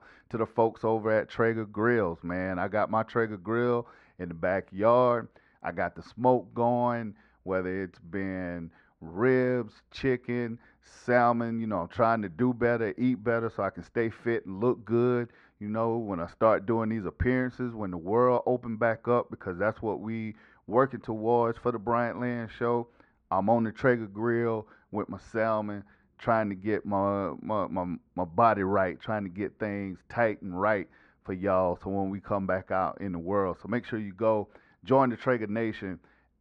to the folks over at Traeger Grills, man. I got my Traeger Grill in the backyard, I got the smoke going, whether it's been ribs, chicken, salmon, you know, I'm trying to do better, eat better so I can stay fit and look good, you know, when I start doing these appearances, when the world open back up because that's what we working towards for the Bryant Land Show. I'm on the Traeger Grill with my salmon trying to get my, my, my, my body right, trying to get things tight and right for y'all so when we come back out in the world. So make sure you go join the Traeger Nation.